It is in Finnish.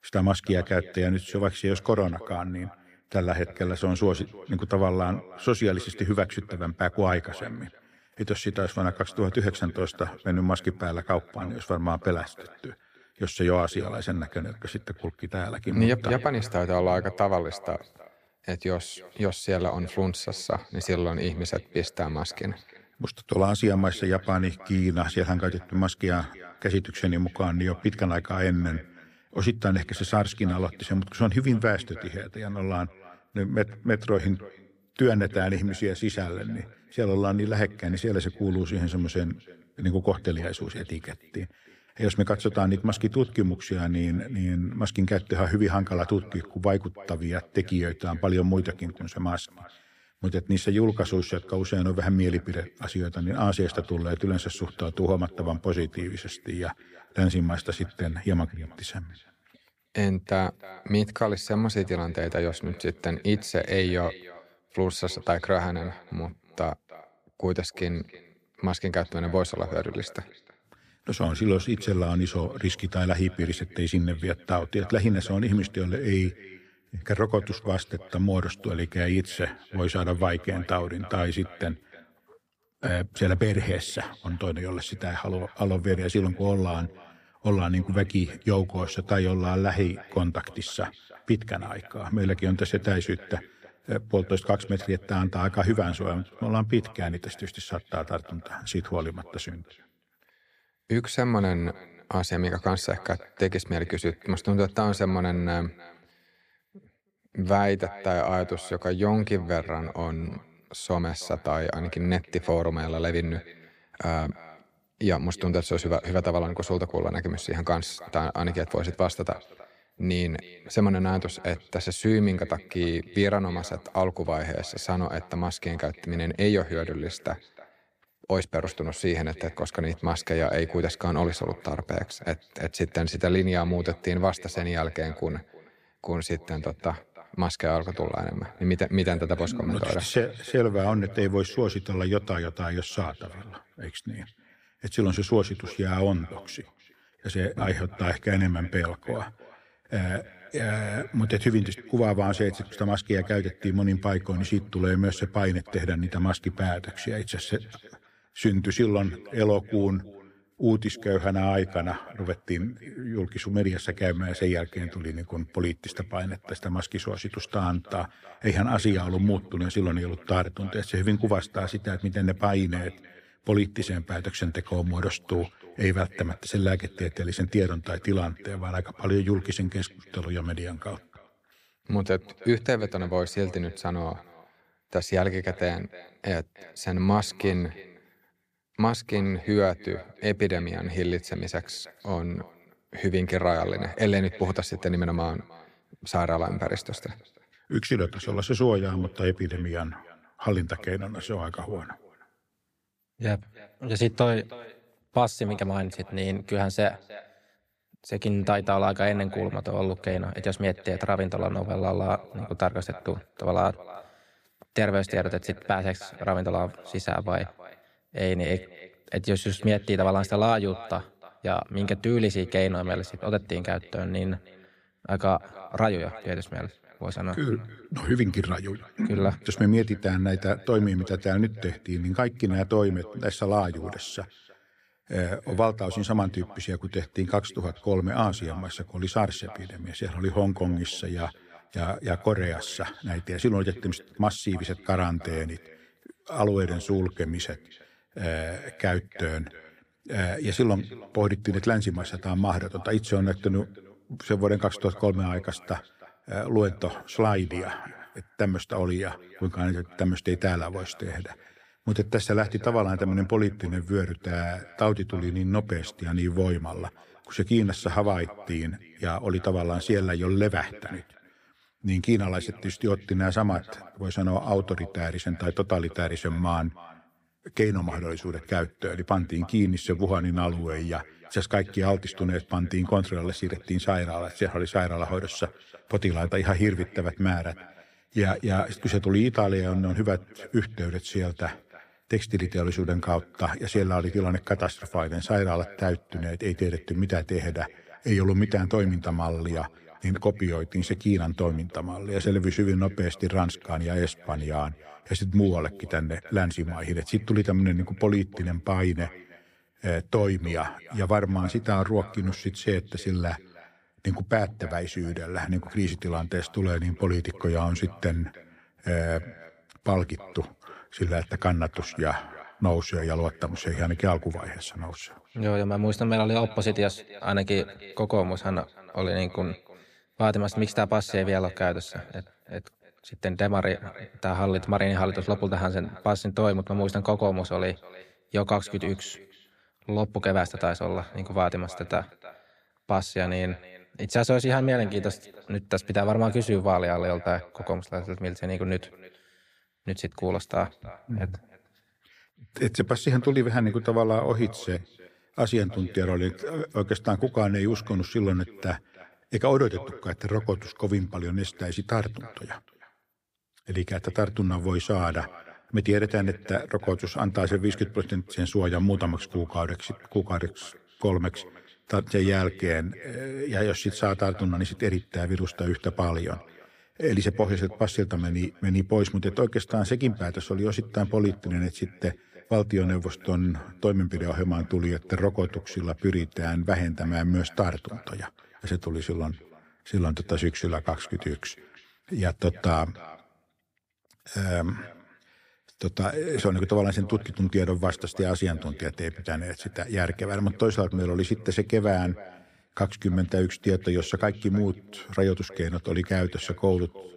sitä maskia käyttää. Ja nyt se vaikka se ei ole koronakaan, niin tällä hetkellä se on suosi, niin kuin tavallaan sosiaalisesti hyväksyttävämpää kuin aikaisemmin. Ei jos sitä olisi vuonna 2019 mennyt maskipäällä kauppaan, niin olisi varmaan pelästyttyä jos se jo asialaisen näköinen, joka sitten kulki täälläkin. Niin mutta... Japanista taitaa olla aika tavallista, että jos, jos, siellä on flunssassa, niin silloin ihmiset pistää maskin. Musta tuolla asiamaissa Japani, Kiina, siellä käytetty maskia käsitykseni mukaan niin jo pitkän aikaa ennen. Osittain ehkä se SARSkin aloitti sen, mutta kun se on hyvin väestötiheätä, ja ne ollaan ne metroihin työnnetään ihmisiä sisälle, niin siellä ollaan niin lähekkäin, niin siellä se kuuluu siihen semmoiseen niin kohteliaisuusetikettiin jos me katsotaan niitä maskitutkimuksia, niin, niin maskin käyttö on hyvin hankala tutkia, kun vaikuttavia tekijöitä on paljon muitakin kuin se maski. Mutta niissä julkaisuissa, jotka usein on vähän mielipideasioita, niin Aasiasta tulee et yleensä suhtautua huomattavan positiivisesti ja länsimaista sitten hieman kriittisemmin. Entä mitkä olisi sellaisia tilanteita, jos nyt sitten itse ei ole flussassa tai krähänen, mutta kuitenkin maskin käyttäminen voisi olla hyödyllistä? No se on silloin, jos itsellä on iso riski tai lähipiirissä, että ei sinne vie tautia. Et lähinnä se on ihmistä, joille ei ehkä rokotusvastetta muodostu, eli ei itse voi saada vaikean taudin. Tai sitten äh, siellä perheessä on toinen, jolle sitä ei halua aloittaa. Ja silloin, kun ollaan, ollaan niin väkijoukoissa tai ollaan lähikontaktissa pitkän aikaa. Meilläkin on tässä etäisyyttä puolitoista äh, kaksi metriä, että tämä antaa aika hyvän suojan. Mutta kun me ollaan pitkään, niin tästä tietysti saattaa tartunta siitä huolimatta syntyä. Yksi semmoinen asia, mikä kanssa ehkä tekisi mieli kysyä, minusta tuntuu, että tämä on semmoinen väite tai ajatus, joka jonkin verran on somessa tai ainakin nettifoorumeilla levinnyt. Ja minusta tuntuu, että se olisi hyvä, hyvä tavalla niin kuin sulta kuulla näkemys siihen kanssa, tai ainakin, että voisit vastata. Niin semmoinen ajatus, että se syy, minkä takia viranomaiset alkuvaiheessa sano, että maskien käyttäminen ei ole hyödyllistä – olisi perustunut siihen, että, että koska niitä maskeja ei kuitenkaan olisi ollut tarpeeksi. Että, että sitten sitä linjaa muutettiin vasta sen jälkeen, kun, kun sitten tota, maskeja alkoi tulla enemmän. Niin miten, miten tätä voisi no, kommentoida? Se Selvä, on, että ei voi suositella jotain, jotain ei ole saatavilla. Eikö niin? Et silloin se suositus jää ontoksi ja se aiheuttaa ehkä enemmän pelkoa. Ää, ää, mutta hyvin tietysti kuvaa vaan se, että kun sitä maskeja käytettiin monin paikoin, niin siitä tulee myös se paine tehdä niitä maskipäätöksiä. Itse syntyi silloin elokuun uutisköyhänä aikana. Ruvettiin julkisuusmediassa käymään ja sen jälkeen tuli niin kuin poliittista painetta sitä maskisuositusta antaa. Eihän asia ollut muuttunut ja silloin ei ollut taaritunteja. Se hyvin kuvastaa sitä, että miten ne paineet poliittiseen päätöksentekoon muodostuu, ei välttämättä sen lääketieteellisen tiedon tai tilanteen, vaan aika paljon julkisen keskustelun ja median kautta. Mutta yhteenvetona voi silti nyt sanoa tässä jälkikäteen, että sen maskin maskin hyöty epidemian hillitsemiseksi on hyvinkin rajallinen, ellei nyt puhuta sitten nimenomaan sairaalaympäristöstä. Yksilötasolla se suojaa, mutta epidemian hallintakeinona se on aika huono. Jep. Ja sitten toi passi, mikä mainitsit, niin kyllähän se, sekin taitaa olla aika ennen ollut keino. Että jos miettii, että ravintolan ovella ollaan niin kuin tarkastettu tavallaan terveystiedot, että sitten pääseekö ravintolaan sisään vai ei, niin, että jos miettii tavallaan sitä laajuutta ja minkä tyylisiä keinoja meille otettiin käyttöön, niin aika rajuja tietyssä mielessä voi sanoa. Kyllä, no hyvinkin rajuja. kyllä. Jos me mietitään näitä toimia, mitä täällä nyt tehtiin, niin kaikki nämä toimet tässä laajuudessa on valtaosin samantyyppisiä kuin tehtiin 2003 maissa, kun oli SARS-epidemia. Siellä oli Hongkongissa ja, ja, ja Koreassa näitä, ja silloin otettiin massiiviset karanteenit, alueiden sulkemiset käyttöön. Ja silloin pohdittiin, että länsimaissa tämä on mahdotonta. Itse olen näyttänyt sen vuoden 2003 aikasta luentoslaidia, että tämmöistä oli ja kuinka tämmöistä ei täällä voisi tehdä. Mutta että tässä lähti tavallaan tämmöinen poliittinen vyöry, tämä tauti tuli niin nopeasti ja niin voimalla, kun se Kiinassa havaittiin ja oli tavallaan siellä jo levähtänyt. Niin kiinalaiset tietysti otti nämä samat, voi sanoa, autoritäärisen tai totalitäärisen maan keinomahdollisuudet käyttöön. Eli pantiin kiinni se Wuhanin alue ja itse asiassa kaikki altistuneet pantiin kontrollille, siirrettiin sairaalat. Että siellä oli sairaalahoidossa potilaita ihan hirvittävät määrät. Ja, ja sitten kun se tuli Italiaan, niin on, on hyvät yhteydet sieltä tekstiliteollisuuden kautta, ja siellä oli tilanne katastrofaiden sairaalat täyttyneet, ei tiedetty mitä tehdä, ei ollut mitään toimintamallia, niin kopioitiin se Kiinan toimintamalli ja selvisi hyvin nopeasti Ranskaan ja Espanjaan ja sitten muuallekin tänne länsimaihin. Sitten tuli tämmöinen niinku poliittinen paine e, toimia ja varmaan sitä on ruokkinut sitten se, että sillä niinku päättäväisyydellä, niinku kriisitilanteessa tulee, niin poliitikkoja on sitten e, palkittu sillä, että kannatus ja ja luottamus ei ainakin alkuvaiheessa nousu. Joo ja mä muistan, meillä oli oppositias, ainakin kokoomushan oli niin kuin, vaatimassa, että miksi tämä passi ei vielä ole käytössä. Et, et sitten Mari, tämä hallit, Marinin hallitus lopultahan sen passin toi, mutta mä muistan, että kokoomus oli jo 21 loppukevästä taisi olla niin kuin vaatimassa tätä passia. Niin, itse asiassa olisi ihan mielenkiintoista. Nyt tässä pitää varmaan kysyä vaalialueelta joltain kokoomuslaiselta, että miltä se niin nyt, nyt sitten kuulostaa. Nyt. Et. Et se passihan tuli vähän niin kuin tavallaan ohitse asiantuntijaroli. Oikeastaan kukaan ei uskonut silloin, että eikä odotettukaan, että rokotus kovin paljon estäisi tartuntoja. Eli että tartunnan voi saada. Me tiedetään, että rokotus antaa sen 50 prosenttisen suojan muutamaksi kuukaudeksi, kuukaudeksi kolmeksi sen jälkeen. Ja jos sit saa tartunnan, niin sit erittää virusta yhtä paljon. Eli se pohjoisilta passilta meni, meni pois. Mutta oikeastaan sekin päätös oli osittain poliittinen, että sitten valtioneuvoston toimenpideohjelmaan tuli, että rokotuksilla pyritään vähentämään myös tartuntoja se tuli silloin, silloin tota syksyllä 2021. Ja tota, ää, tota, se on niin tavallaan sen tutkitun tiedon vastaista ja asiantuntijat eivät pitäneet sitä järkevää. Mutta toisaalta meillä oli sitten se kevään 2021 tieto, jossa kaikki muut rajoituskeinot oli käytössä. Koulut,